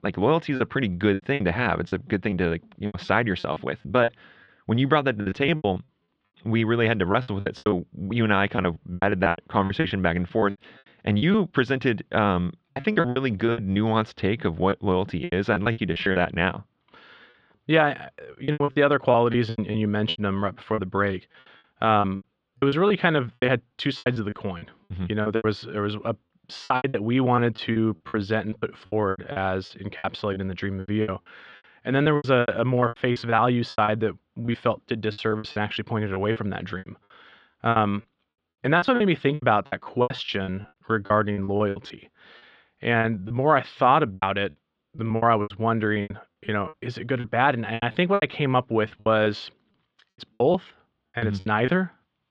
like loyalty is a pretty good thing to have. It's a good thing to like, you know, side yourself with. But when you brought that to the table, we really had to wrestle with it. So you and I kind of batted that conversation back and forth and you presented, um, I think a really good nuanced take of what loyalty is. I'd like you to share that now yeah, you know, with the other qualities, and, and you mentioned them right before the break, um, it was really kind of they had two sides of the coin. Mm-hmm. you know, there was, there was a side that we wanted to present and put forward as encapsulating the dream of you, and then there was a, a more face value side that we felt did disservice and actually pointed away from that dream. Um, and that's what made me think about that question regarding loyalty. and the more i thought about it, the more i was wondering, you know, is it good or bad? and and I think what I came up with was it's both and mm-hmm. it's neither.